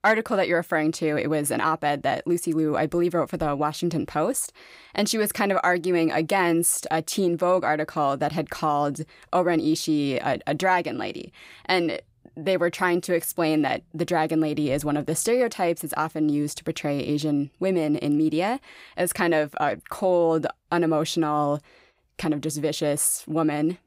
article that you're referring to, it was an op-ed that Lucy Liu, I believe, wrote for the Washington Post, and she was kind of arguing against a Teen Vogue article that had called Oren Ishii a, a dragon lady, and. They were trying to explain that the dragon lady is one of the stereotypes that's often used to portray Asian women in media as kind of a cold, unemotional, kind of just vicious woman